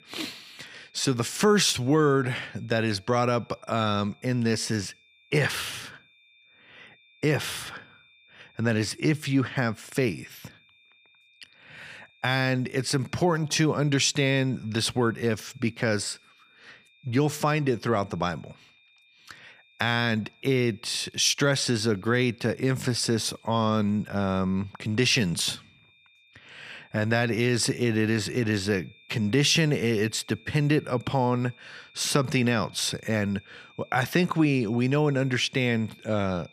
So the first word that is brought up um, in this is "if," if, and that is if you have faith, and it's important to understand this word "if" because you'll find it throughout the Bible, and it stresses a great uh, emphasis on um, conditions, and that is it. It is it is a condition it's dependent upon something else and I think we, we know and understand uh,